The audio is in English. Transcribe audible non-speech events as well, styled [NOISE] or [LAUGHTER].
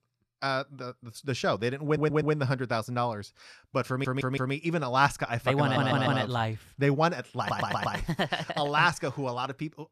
uh, the, the the show. They didn't win the hundred thousand dollars. But for me, even Alaska, I fucking they won loved. at life. They won at life. [LAUGHS] Alaska, who a lot of people,